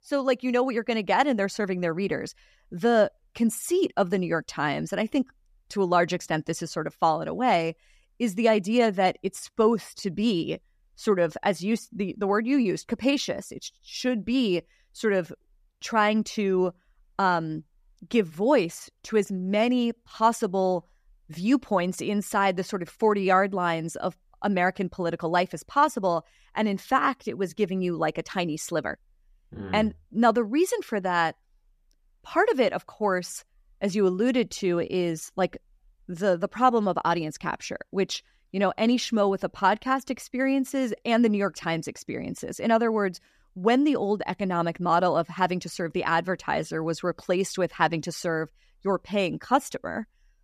so like you know what you're going to get and they're serving their readers the conceit of the new york times and i think to a large extent this has sort of fallen away is the idea that it's supposed to be sort of as you the, the word you used capacious it should be sort of trying to um, give voice to as many possible viewpoints inside the sort of 40 yard lines of american political life as possible and in fact it was giving you like a tiny sliver mm. and now the reason for that Part of it, of course, as you alluded to, is like the the problem of audience capture, which you know any schmo with a podcast experiences, and the New York Times experiences. In other words, when the old economic model of having to serve the advertiser was replaced with having to serve your paying customer,